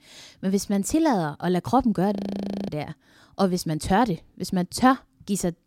Men hvis man tillader at lade kroppen gøre det der, og hvis man tør det, hvis man tør give sig